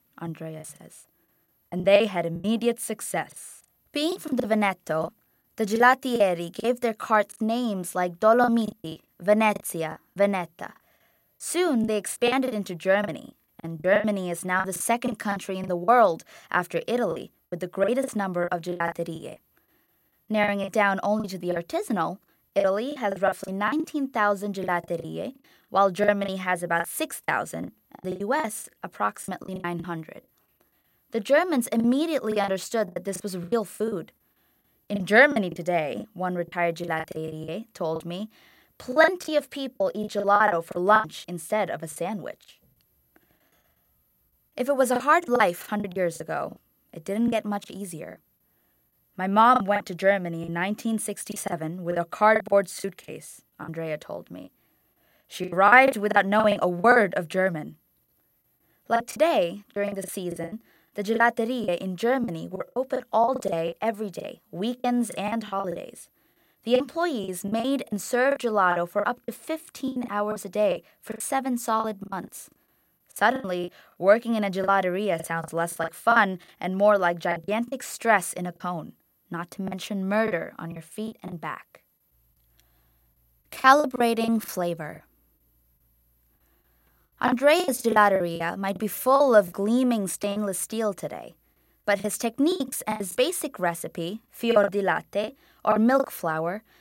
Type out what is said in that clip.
Andrea says, and they had immediate success. Being from the Veneto, the gelatieri gave their carts names like Dolomiti, Venezia, Veneta. Soon they expanded into Germany. And Germany is now the second country in the world after Italy with the greatest number of gelaterie. Narrowing it down only to the artisanal, Italy has roughly nineteen thousand gelaterie, while Germany has about six thousand, and the U.S. approximately nine hundred. The Germans immediately understood that this was real food. In Germany today, one retired gelaterie told me, plenty of people eat gelato for lunch instead of a sandwich. If it was a hard life 100 years ago, it didn't get much easier. My mom went to Germany in 1967 with a cardboard suitcase, Andrea told me. She arrived without knowing a word of German. Like today, during the season, the gelaterie in Germany were open all day, every day, weekends and holidays. The employees made and served gelato for up to 15 hours a day for seven solid months suddenly working in a gelateria sounds less like fun and more like gigantic stress in a cone not to mention murder on your feet and back. calibrating flavor andrea's gelateria might be full of gleaming stainless steel today but his techniques and his basic recipe fior di latte or milk flour